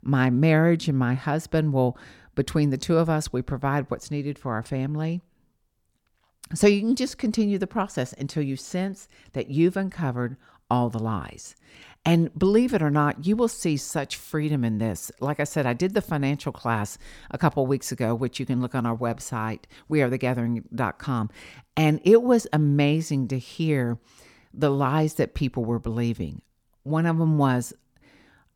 my marriage and my husband will between the two of us we provide what's needed for our family so, you can just continue the process until you sense that you've uncovered all the lies. And believe it or not, you will see such freedom in this. Like I said, I did the financial class a couple of weeks ago, which you can look on our website, wearethegathering.com. And it was amazing to hear the lies that people were believing. One of them was,